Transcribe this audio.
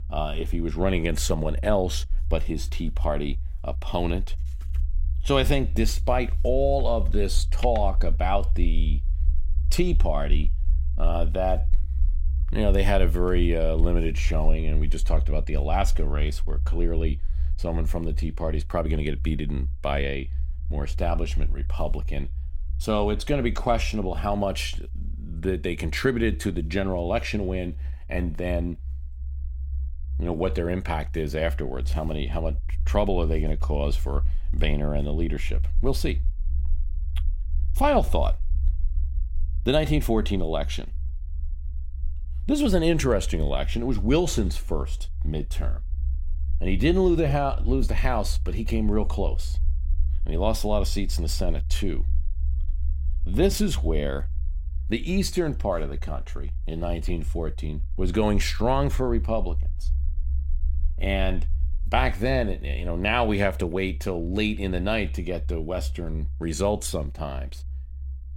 uh, if he was running against someone else but his Tea Party opponent. So I think, despite all of this talk about the Tea Party, uh, that you know they had a very uh, limited showing, and we just talked about the Alaska race, where clearly someone from the Tea Party is probably going to get beaten by a more establishment Republican. So it's going to be questionable how much that they contributed to the general election win, and then. You know what their impact is afterwards. How many, How much trouble are they going to cause for Vayner and the leadership? We'll see. Final thought the 1914 election. This was an interesting election. It was Wilson's first midterm. And he didn't lose the House, but he came real close. And he lost a lot of seats in the Senate, too. This is where the eastern part of the country in 1914 was going strong for Republicans. And back then, you know, now we have to wait till late in the night to get the Western results sometimes.